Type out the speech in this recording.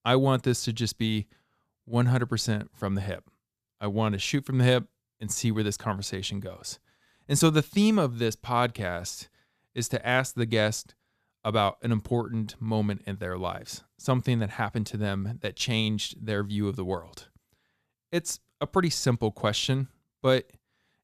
I want this to just be 100% from the hip. I want to shoot from the hip and see where this conversation goes. And so the theme of this podcast is to ask the guest about an important moment in their lives, something that happened to them that changed their view of the world. It's a pretty simple question, but